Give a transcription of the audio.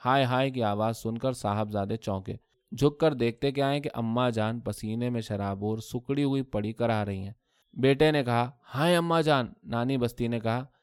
ہائے ہائے کی آواز سن کر صاحب زادے چونکے جھک کر دیکھتے کیا کہ آئے کہ اممہ جان پسینے میں شراب اور سکڑی ہوئی پڑی کر آ رہی ہیں بیٹے نے کہا ہائے اممہ جان نانی بستی نے کہا